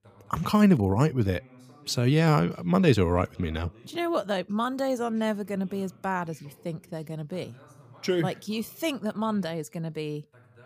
kind of all right with it. So yeah, I, Mondays are all right with me now. Do you know what though? Mondays are never going to be as bad as you think they're going to be. True. Like you think that Monday is going to be.